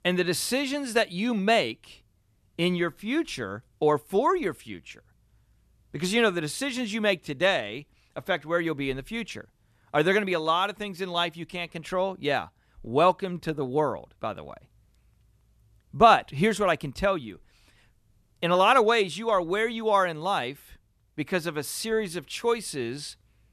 And the decisions that you make in your future or for your future, because you know the decisions you make today affect where you'll be in the future. Are there going to be a lot of things in life you can't control? Yeah. Welcome to the world, by the way. But here's what I can tell you in a lot of ways, you are where you are in life because of a series of choices